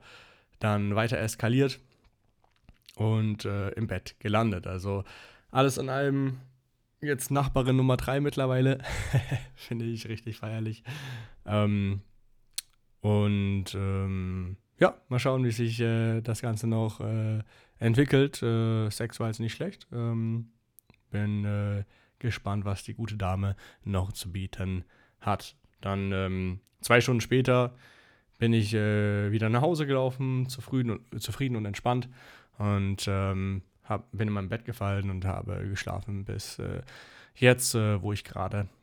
dann weiter eskaliert und äh, im Bett gelandet. Also alles in einem, jetzt Nachbarin Nummer drei mittlerweile. Finde ich richtig feierlich. Ähm, und ähm, ja, mal schauen, wie sich äh, das Ganze noch äh, entwickelt. Sex war jetzt nicht schlecht. Ähm, bin äh, gespannt, was die gute Dame noch zu bieten hat. Dann ähm, zwei Stunden später bin ich äh, wieder nach Hause gelaufen, zufrieden, zufrieden und entspannt. Und ähm, hab, bin in mein Bett gefallen und habe geschlafen bis äh, jetzt, äh, wo ich gerade